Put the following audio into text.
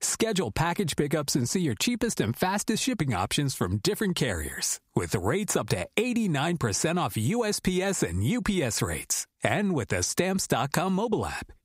Schedule package pickups and see your cheapest and fastest shipping options from different carriers. With rates up to 89% off USPS and UPS rates. And with the Stamps.com mobile app,